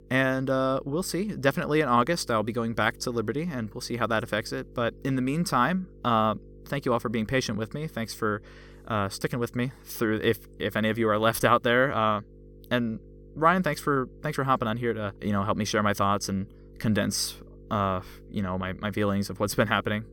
And uh, we'll see. Definitely in August I'll be going back to Liberty, and we'll see how that affects it. But in the meantime, uh, thank you all for being patient with me. Thanks for uh, sticking with me through. If if any of you are left out there, uh, and Ryan, thanks for thanks for hopping on here to you know help me share my thoughts and condense, uh, you know my my feelings of what's been happening